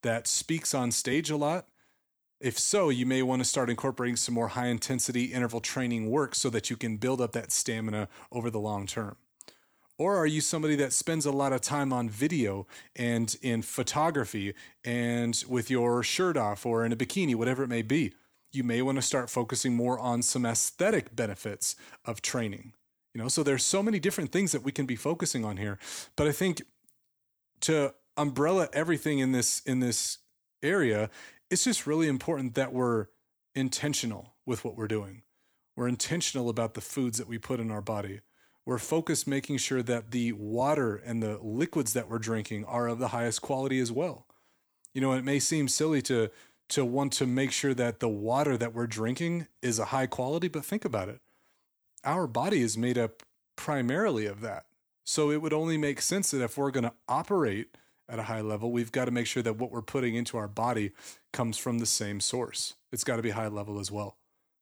that speaks on stage a lot? If so, you may want to start incorporating some more high intensity interval training work so that you can build up that stamina over the long term or are you somebody that spends a lot of time on video and in photography and with your shirt off or in a bikini whatever it may be you may want to start focusing more on some aesthetic benefits of training you know so there's so many different things that we can be focusing on here but i think to umbrella everything in this in this area it's just really important that we're intentional with what we're doing we're intentional about the foods that we put in our body we're focused making sure that the water and the liquids that we're drinking are of the highest quality as well. You know, it may seem silly to, to want to make sure that the water that we're drinking is a high quality, but think about it. Our body is made up primarily of that. So it would only make sense that if we're going to operate at a high level, we've got to make sure that what we're putting into our body comes from the same source. It's got to be high level as well.